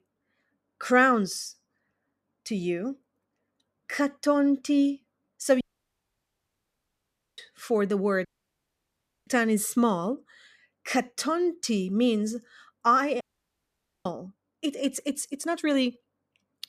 crowns to you, katonti. So for the word Katan is small. Katonti means I small. It it's it's it's not really